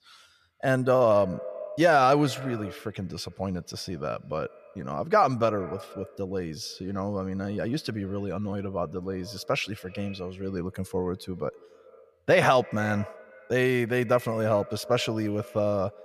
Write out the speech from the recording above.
And um, yeah, I was really freaking disappointed to see that, but you know, I've gotten better with with delays. You know, I mean, I, I used to be really annoyed about delays, especially for games I was really looking forward to. But they help, man. They they definitely help, especially with uh,